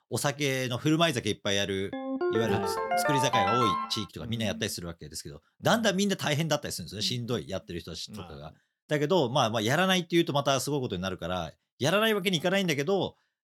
お酒の振る舞い酒いっぱいやる。いわゆる、はいはいはい、作り酒が多い地域とかみんなやったりするわけですけど、うん、だんだんみんな大変だったりするんですよねしんどいやってる人たちとかが、うん、だけどまあまあやらないっていうとまたすごいことになるからやらないわけにいかないんだけど